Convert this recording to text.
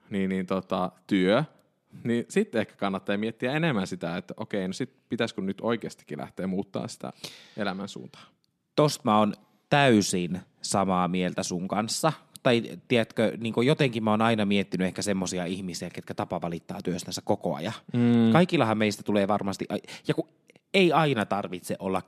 niin, niin tota, työ, niin sitten ehkä kannattaa miettiä enemmän sitä, että okei, no sitten pitäisikö nyt oikeastikin lähteä muuttaa sitä elämän suuntaan. Tuosta mä oon täysin samaa mieltä sun kanssa. Tai tiedätkö, niin jotenkin mä oon aina miettinyt ehkä sellaisia ihmisiä, ketkä tapa valittaa työstänsä koko ajan. Mm. Kaikillahan meistä tulee varmasti... Ja kun ei aina tarvitse olla